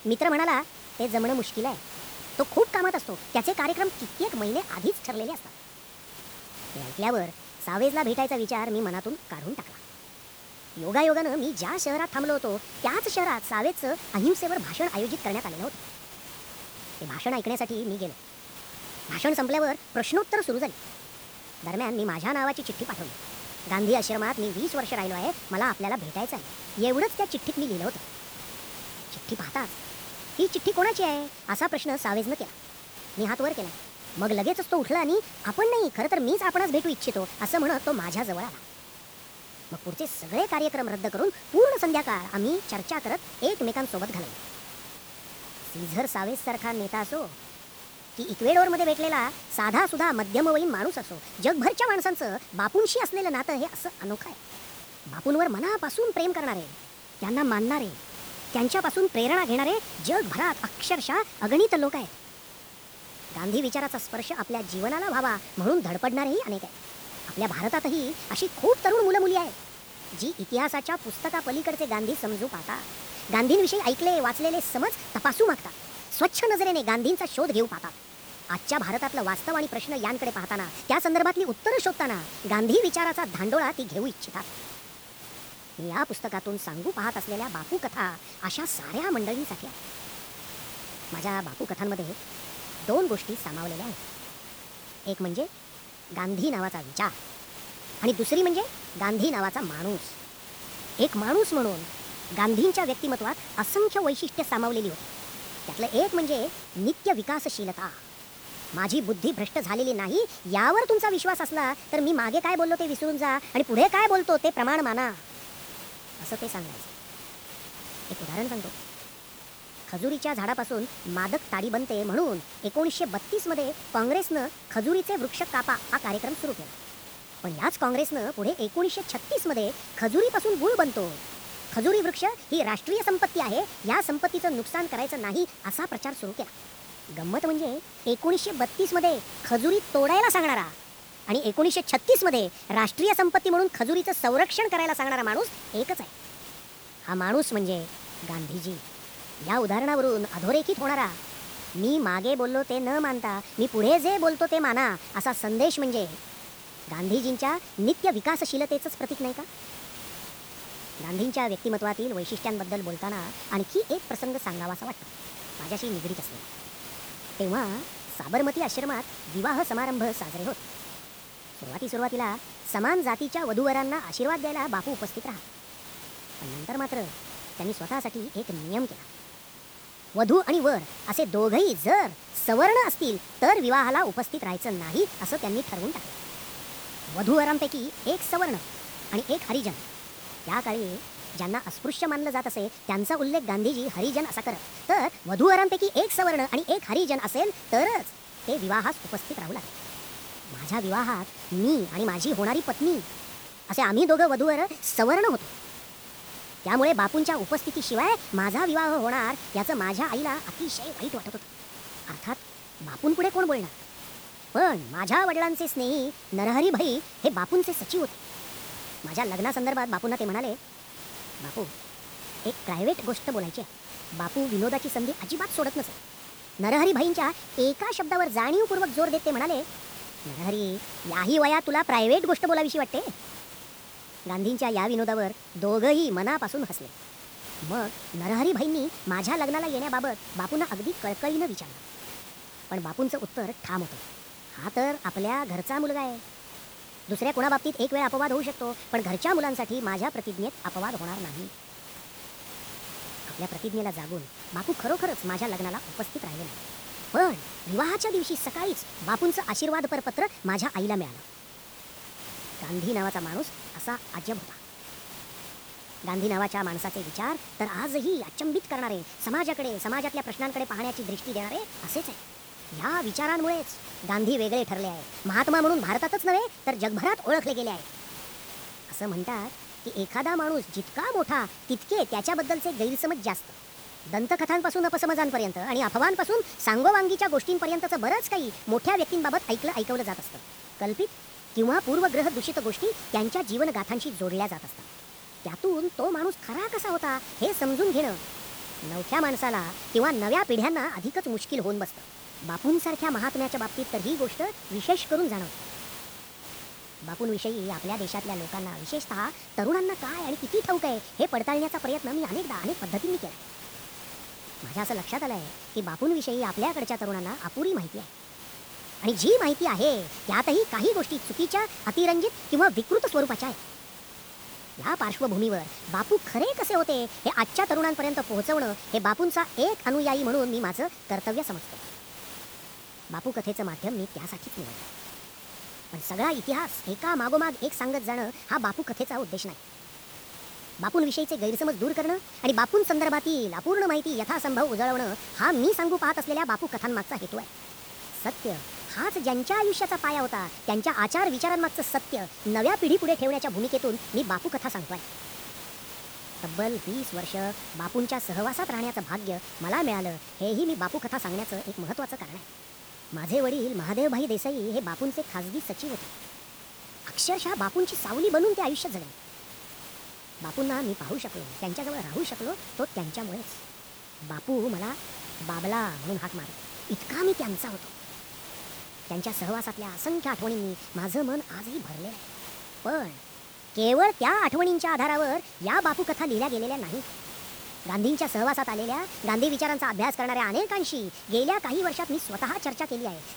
मित्र म्हणाला ते जमणं मुश्किल आहे तो खूप कामात असतो त्याचे कार्यक्रम कित्येक महिने आधीच ठरलेले असतात हे ऐकल्यावर सावेजला भेटायचा विचार मी मनातून काढून टाकला योगायोगानं मी ज्या शहरात थांबलो होतो त्याच शहरात सावेचं अहिंसेवर भाषण आयोजित करण्यात आलेलं होतं ते भाषण ऐकण्यासाठी मी गेलो भाषण संपल्यावर प्रश्नोत्तर सुरू झाली दरम्यान मी माझ्या नावाची चिठ्ठी पाठवली गांधी आश्रमात मी वीस वर्ष राहिलो आहे मला आपल्याला भेटायचं आहे एवढंच त्या चिठ्ठीत मी लिहिलं होतं चिठ्ठी पाहताच ही चिठ्ठी कोणाची आहे असा प्रश्न सावेजनं केला मी हात वर केला मग लगेचच तो उठला आणि आपण नाही खर तर मीच आपण भेटू इच्छितो असं म्हणत तो, तो माझ्याजवळ आला मग पुढचे सगळे कार्यक्रम रद्द करून पूर्ण संध्याकाळ आम्ही चर्चा करत एकमेकांसोबत घालवली सीझर सावेज सारखा नेता असो की इक्वेडोरमध्ये भेटलेला साधा सुधा मध्यमवयीन माणूस असो जगभरच्या माणसांचं बापूंशी असलेलं नातं हे असं अनोखं आहे बापूंवर मनापासून प्रेम करणारे त्यांना मानणारे त्यांच्यापासून प्रेरणा घेणारे जगभरात अक्षरशः अगणित लोक आहेत गांधी विचाराचा स्पर्श आपल्या जीवनाला व्हावा म्हणून धडपडणारेही अनेक आहेत आपल्या भारतातही अशी खूप तरुण मुलं मुली आहेत जी इतिहासाच्या पुस्तकापलीकडचे गांधी समजू पाहतात गांधींविषयी ऐकले वाचलेले समज तपासू मागतात स्वच्छ नजरेने गांधींचा शोध घेऊ पाहतात आजच्या भारतातलं वास्तव आणि प्रश्न यांकडे पाहताना त्या संदर्भातली उत्तरं शोधताना गांधी विचाराचा धांडोळा ती घेऊ इच्छितात मी या पुस्तकातून सांगू पाहत असलेल्या बापू कथा अशा साऱ्या मंडळींसाठी आहेत माझ्या बापू कथांमध्ये दोन गोष्टी सामावलेल्या आहेत एक म्हणजे गांधी नावाचा विचार आणि दुसरी म्हणजे गांधी नावाचा माणूस एक माणूस म्हणून गांधींच्या व्यक्तिमत्वात असंख्य वैशिष्ट्य सामावलेली होती त्यातलं एक म्हणजे नित्य विकासशीलता माझी बुद्धी भ्रष्ट झालेली नाही यावर तुमचा विश्वास असला तर मी मागे काय बोललो ते विसरून जा आणि पुढे काय बोलतो ते प्रमाण माना असं ते सांगायचे एक उदाहरण सांगतो खजुरीच्या झाडापासून मादक ताडी बनते म्हणून एकोणीसशे बत्तीसमध्ये मध्ये काँग्रेसनं खजुरीचे वृक्ष कापा हा कार्यक्रम सुरू केला पण याच काँग्रेसनं पुढे एकोणीसशे छत्तीस मध्ये खजुरीपासून गुळ बनतो खजुरी वृक्ष ही राष्ट्रीय संपत्ती आहे या संपत्तीचं नुकसान करायचं नाही असा प्रचार सुरू केला गंमत म्हणजे एकोणीसशे बत्तीस मध्ये खजुरी तोडायला सांगणारा आणि एकोणीशे छत्तीसमध्ये राष्ट्रीय संपत्ती म्हणून खजुरीचं संरक्षण करायला सांगणारा माणूस एकच आहे हा माणूस म्हणजे गांधीजी या उदाहरणावरून अधोरेखित होणारा मी मागे बोललो ते न मानता मी पुढे जे बोलतो ते माना असा संदेश म्हणजे गांधीजींच्या नित्य विकासशीलतेचंच प्रतीक नाही का गांधींच्या व्यक्तिमत्वातील वैशिष्ट्यांबद्दल बोलताना आणखी एक प्रसंग सांगावासा वाटतो माझ्याशी निगडीत असलेला तेव्हा साबरमती आश्रमात विवाह समारंभ साजरे होत सुरुवाती सुरुवातीला समान जातीच्या वधूवरांना आशीर्वाद द्यायला बापू उपस्थित राहत पण नंतर मात्र त्यांनी स्वतःसाठी एक नियम केला वधू आणि वर असे दोघही जर सवर्ण असतील तर विवाहाला उपस्थित राहायचं नाही असं त्यांनी ठरवून टाकलं वधूवरांपैकी एक सवर्ण आणि एक हरिजन त्या काळी ज्यांना अस्पृश्य मानलं जात असे त्यांचा उल्लेख गांधीजी हरिजन असा करत तर वधूवरांपैकी एक सवर्ण आणि एक हरिजन असेल तरच ते विवाहास उपस्थित राहू लागले माझ्या विवाहात मी आणि माझी होणारी पत्नी असे आम्ही दोघं वधूवर सवर्ण होतो त्यामुळे बापूंच्या उपस्थितीशिवाय माझा विवाह होणार याचं माझ्या आईला अतिशय वाईट वाटत होत अर्थात बापूंपुढे कोण बोलणार पण माझ्या वडिलांचे स्नेही नरहरी भाई हे बापूंचे सचिव होते माझ्या लग्नासंदर्भात बापूंना ते म्हणाले बापू एक प्रायव्हेट गोष्ट बोलायची बापू विनोदाची संधी अजिबात सोडत नसत नरहरी भाईंच्या एका शब्दावर जाणीवपूर्वक जोर देत ते म्हणाले नरहरी याही वया तुला प्रायव्हेट गोष्ट बोलाविषयी वाटते गांधींच्या या विनोदावर दोघही मनापासून हसले मग नरहरी भाईंनी माझ्या लग्नाला येण्याबाबत बापूंना अगदी कळकळीनं विचारलं पण बापूंचं उत्तर ठाम होतं हा तर आपल्या घरचा मुलगा आहे दुसऱ्या कुणाबाबतीत एक वेळा अपवाद होऊ शकतो पण घरच्या मुलांसाठी माझ्या प्रतिज्ञेत अपवाद होणार नाही आपल्या प्रतिज्ञेला जागून बापू खरोखरच माझ्या लग्नाला उपस्थित राहिले नाहीत पण विवाहाच्या दिवशी सकाळीच बापूंचं आशीर्वादपरपत्र माझ्या आईला मिळालं गांधी नावाचा माणूस असा अजब होता गांधी नावाच्या माणसाचे विचार तर आजही अचंबित करणारे समाजाकडे समाजातल्या प्रश्नांकडे पाहण्याची दृष्टी देणारे असेच आहेत या विचारांमुळेच गांधी वेगळे ठरले आहेत महात्मा म्हणून भारतातच नव्हे तर जगभरात ओळखले गेले आहेत असं म्हणतात की एखादा माणूस जितका मोठा तितके त्याच्याबद्दलचे गैरसमज जास्त दंतकथांपासून अपसमजांपर्यंत आणि अफवांपासून सांगोवांगीच्या गोष्टींपर्यंतचं बरंच काही मोठ्या व्यक्तींबाबत ऐकलं ऐकवलं जात असतं कल्पित किंवा पूर्वग्रह दूषित गोष्टी त्यांच्या जीवनगाथांशी जोडल्या जात असतात त्यातून तो माणूस खरा कसा होता हे समजून घेणं नवख्या माणसाला किंवा नव्या पिढ्यांना अधिकच मुश्किल होऊन बसतं बापूंसारख्या महात्म्याच्या बाबतीत तर ही गोष्ट विशेष करून जाणवते बापूंविषयी आपल्या देशातल्या लोकांना विशेषत तरुणांना काय आणि किती ठाऊक कि आहे हे पडताळण्याचा प्रयत्न मी अनेकदा अनेक पद्धतींनी केलाय माझ्या असं लक्षात आलंय की बापूंविषयी आपल्याकडच्या तरुणांना अपुरी माहिती आहे आणि जी माहिती आहे त्यातही काही गोष्टी चुकीच्या अतिरंजित किंवा विकृत स्वरूपाच्या आहेत या पार्श्वभूमीवर बापू खरे कसे होते हे आजच्या तरुणांपर्यंत पोहोचवणं हे बापूंचा एक अनुयायी म्हणून मी माझं कर्तव्य समजतो बापू कथेचं माध्यम मी त्यासाठीच निवडलं पण सगळा इतिहास एका मागोमाग एक सांगत जाणं हा बापू कथेचा उद्देश नाही बापूंविषयीचे गैरसमज दूर करणं आणि संदर्भातील अपूर्ण माहिती यथासंभव उजळवणं हा मी सांगू पाहत असलेल्या बापू कथांमागचा हेतू आहे सत्य हाच ज्यांच्या आयुष्याचा पाया होता त्यांच्या आचार विचारांमागचं सत्य नव्या पिढीपुढे ठेवण्याच्या भूमिकेतून मी बापू कथा सांगतोय तब्बल वीस वर्ष बापूंच्या सहवासात राहण्याचं भाग्य मला मिळालं हेही मी बापूकथा सांगण्याचं एक महत्वाचं कारण आहे माझे वडील महादेवभाई देसाई हे बापूंचे खासगी सचिव होते अक्षरशः बापूंची सावली बनून ते आयुष्यात जगले बापूंना मी पाहू शकलो त्यांच्याजवळ राहू शकलो तो त्यांच्यामुळेच बापू मला बाबला म्हणून हाक मारत इतका मी हो त्यांचा होतो त्यांच्या सहवासातल्या असंख्य आठवणींनी माझं मन आजही भरलेलं आहे पण केवळ त्या आठवणींच्या आधारावर या बापूकथा लिहिल्या गेलेल्या नाहीत गांधींच्या सहवासात आलेल्या गांधी विचारांचा अभ्यास करणाऱ्या अनेकांशी गेल्या काही वर्षात मी स्वतः चर्चा केली आहे